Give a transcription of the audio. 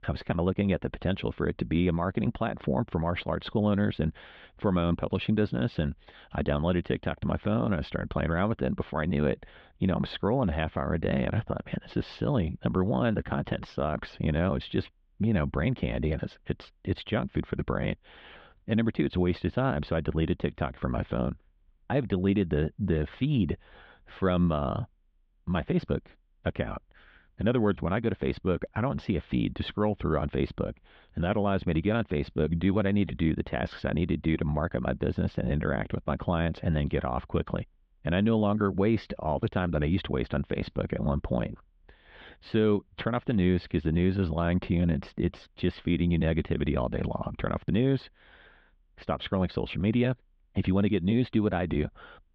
I was kind of looking at the potential for it to be a marketing platform for martial arts school owners and for my own publishing business. And I downloaded TikTok to my phone and I started playing around with it and before I knew it, you know, I'm scrolling a half hour a day and I thought, man, this is silly. Number one, the content sucks. You know, it's just, you know, brain candy and it's, it's, it's junk food for the brain. And number two, it's a waste of time. So I deleted TikTok from my phone. I have deleted the, the feed from uh, my Facebook account. In other words, when I go to Facebook, I don't see a feed to scroll through on Facebook, and that allows me to get on Facebook, do what I need to do, the tasks I need to do to market my business and interact with my clients, and then get off quickly. And I no longer waste all the time that I used to waste on Facebook at one point. So turn off the news because the news is lying to you, and it's it's just feeding you negativity all day long. Turn off the news. Stop scrolling social media. If you want to get news, do what I do.